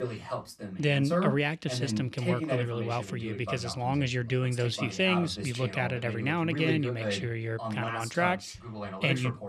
then a reactive system can work really, really well for you because as long as you're doing those few things, you look at it every now and again, you make sure you're kind of on track and you